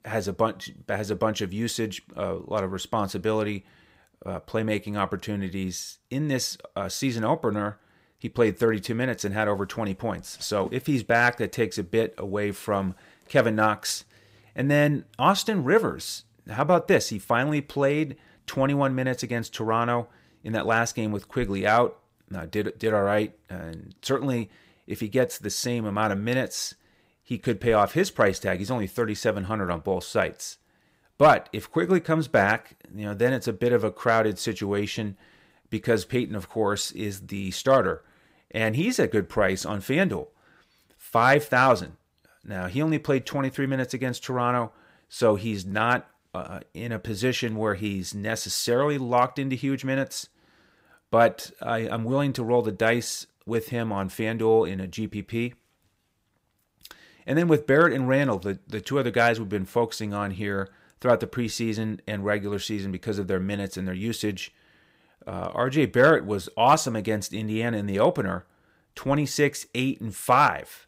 has a bunch has a bunch of usage, a lot of responsibility, uh, playmaking opportunities in this uh, season opener. He played 32 minutes and had over 20 points. So if he's back, that takes a bit away from Kevin Knox, and then Austin Rivers. How about this? He finally played 21 minutes against Toronto in that last game with Quigley out. Now, did did all right, and certainly if he gets the same amount of minutes, he could pay off his price tag. He's only 3700 on both sites. But if Quigley comes back, you know then it's a bit of a crowded situation because Peyton, of course, is the starter. And he's a good price on FanDuel, 5000 Now, he only played 23 minutes against Toronto, so he's not uh, in a position where he's necessarily locked into huge minutes. But I, I'm willing to roll the dice with him on FanDuel in a GPP. And then with Barrett and Randall, the, the two other guys we've been focusing on here throughout the preseason and regular season because of their minutes and their usage. Uh, rj barrett was awesome against indiana in the opener 26 8 and 5